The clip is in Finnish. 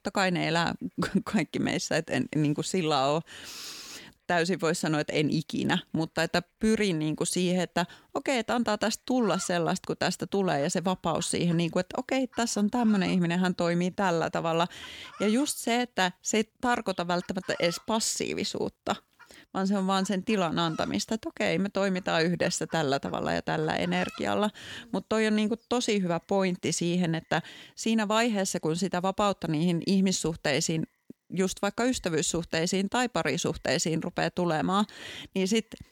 kai ne elää kaikki meissä, että en, en, en niin sillä on täysin voisi sanoa, että en ikinä, mutta että pyrin niin kuin siihen, että okei, että antaa tästä tulla sellaista, kun tästä tulee ja se vapaus siihen, niin kuin, että okei, tässä on tämmöinen ihminen, hän toimii tällä tavalla. Ja just se, että se ei tarkoita välttämättä edes passiivisuutta, vaan se on vaan sen tilan antamista, että okei, me toimitaan yhdessä tällä tavalla ja tällä energialla. Mutta toi on niin kuin tosi hyvä pointti siihen, että siinä vaiheessa, kun sitä vapautta niihin ihmissuhteisiin Just vaikka ystävyyssuhteisiin tai parisuhteisiin rupeaa tulemaan, niin